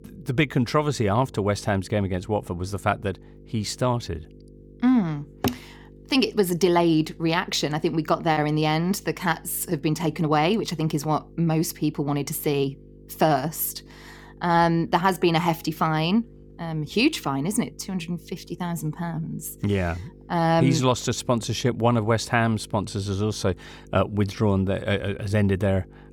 the big controversy after West Ham's game against Watford was the fact that he started. Hmm. I think it was a delayed reaction. I think we got there in the end. The cats have been taken away, which I think is what most people wanted to see first. Um, There has been a hefty fine, Um, huge fine, isn't it? Two hundred and fifty thousand pounds. Yeah, um, he's lost a sponsorship. One of West Ham's sponsors has also uh, withdrawn. That uh, has ended their